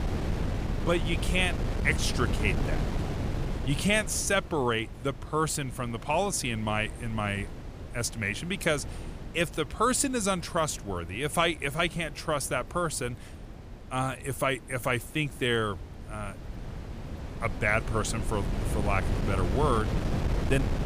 but you can't extricate that. You can't separate the person from the policy in my in my estimation. Because if the person is untrustworthy, if I if I can't trust that person, uh, if I if I think they're uh, a bad person for for lack of a better word, then